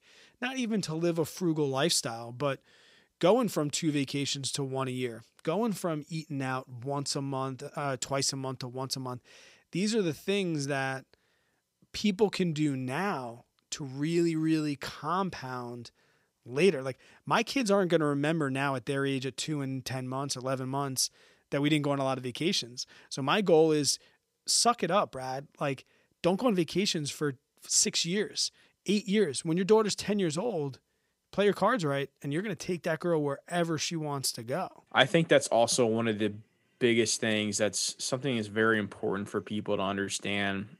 not even to live a frugal lifestyle, but going from two vacations to one a year, going from eating out once a month, uh, twice a month to once a month, these are the things that people can do now to really, really compound later. Like my kids aren't going to remember now at their age of two and 10 months, 11 months that we didn't go on a lot of vacations so my goal is suck it up brad like don't go on vacations for six years eight years when your daughter's ten years old play your cards right and you're going to take that girl wherever she wants to go. i think that's also one of the biggest things that's something that's very important for people to understand